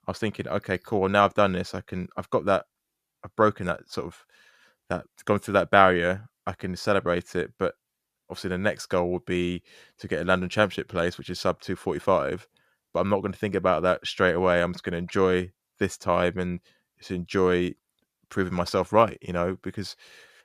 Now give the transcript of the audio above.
i was thinking okay cool now i've done this i can i've got that i've broken that sort of that gone through that barrier, I can celebrate it, but obviously the next goal would be to get a London championship place, which is sub two forty five. But I'm not gonna think about that straight away. I'm just gonna enjoy this time and just enjoy proving myself right, you know, because